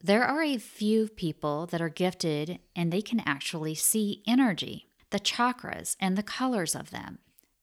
there are a few people that are gifted and they can actually see energy. The chakras and the colors of them.